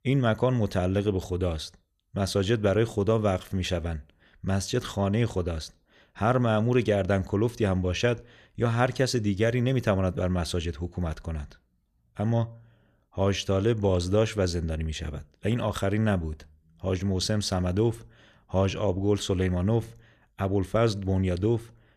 این مکان متعلق به خداست مساجد برای خدا وقف میشوند مسجد خانه خداست هر معمور گردن کلوفتی هم باشد یا هر کس دیگری نمیتواند بر مساجد حکومت کند اما حاج طالب بازداش و زندانی می شود و این آخرین نبود حاج موسم سمدوف، حاج آبگل سلیمانوف، ابوالفضل بونیادوف